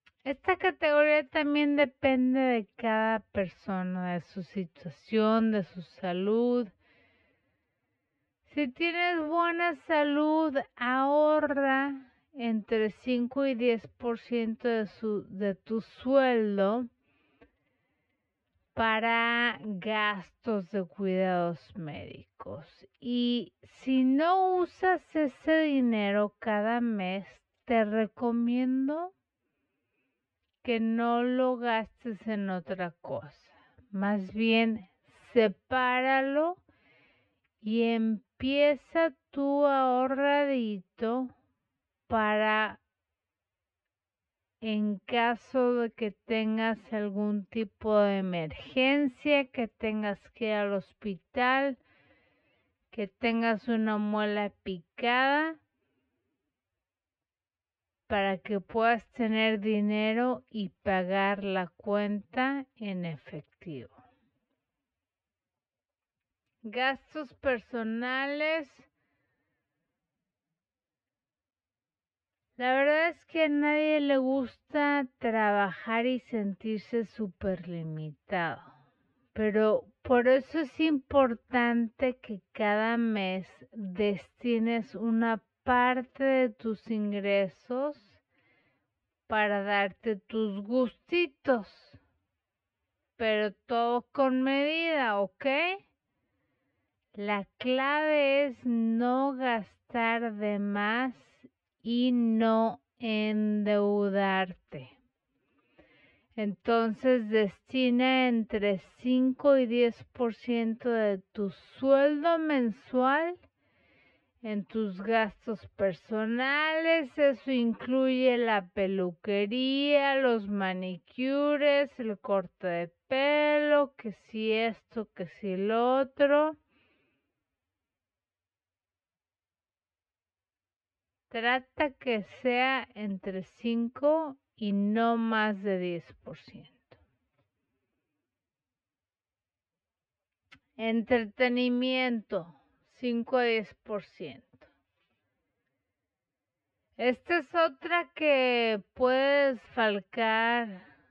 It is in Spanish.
Esta categoría también depende de cada persona, de su situación, de su salud. Si tienes buena salud, ahorra entre 5 y 10% de, su, de tu sueldo para gastos de cuidados médicos. Y si no usas ese dinero cada mes, te recomiendo que no lo gastes en otra cosa. Más bien, sepáralo y empieza tu ahorradito para, en caso de que tengas algún tipo de emergencia, que tengas que ir al hospital, que tengas una muela picada, para que puedas tener dinero y pagar la cuenta en efectivo. Gastos personales. La verdad es que a nadie le gusta trabajar y sentirse súper limitado, pero por eso es importante que cada mes destines una parte de tus ingresos para darte tus gustitos, pero todo con medida, ¿ok? La clave es no gastar de más y no endeudarte. Entonces destina entre 5 y 10% de tu sueldo mensual. En tus gastos personales, eso incluye la peluquería, los manicures, el corte de pelo, que si esto, que si lo otro. Trata que sea entre 5 y no más de 10%. Entretenimiento, 5 a 10%. Esta es otra que puede desfalcar